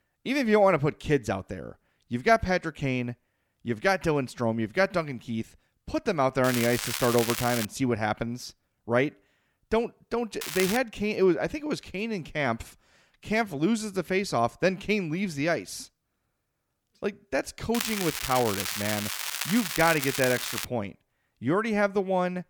Even if you don't want to put kids out there, you've got Patrick Kane, you've got Dylan Strom, you've got Duncan Keith. Put them out there on the ice to start overtime and see what happens, right? Don't don't they had Kane it was I think it was Kane and Kampf. Kampf loses the faceoff, then Kane leaves the ice. Like that's coaching with cowardice, man. You've got to get that extra point. You already have the one